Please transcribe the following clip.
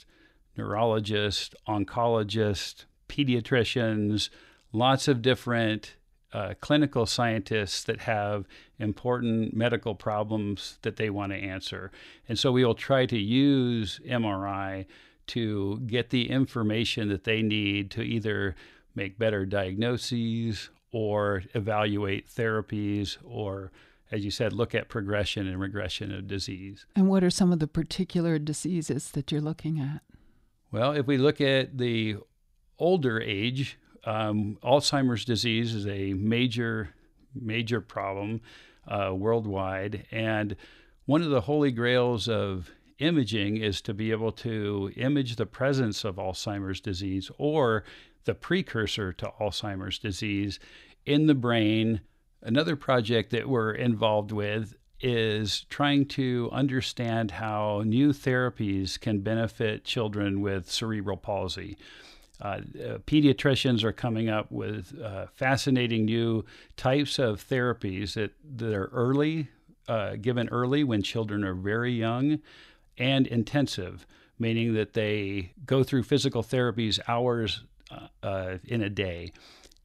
neurologists, oncologists, pediatricians, lots of different uh, clinical scientists that have important medical problems that they want to answer. And so we will try to use MRI to get the information that they need to either make better diagnoses or evaluate therapies or. As you said, look at progression and regression of disease. And what are some of the particular diseases that you're looking at? Well, if we look at the older age, um, Alzheimer's disease is a major, major problem uh, worldwide. And one of the holy grails of imaging is to be able to image the presence of Alzheimer's disease or the precursor to Alzheimer's disease in the brain. Another project that we're involved with is trying to understand how new therapies can benefit children with cerebral palsy. Uh, uh, pediatricians are coming up with uh, fascinating new types of therapies that, that are early, uh, given early when children are very young, and intensive, meaning that they go through physical therapies hours uh, uh, in a day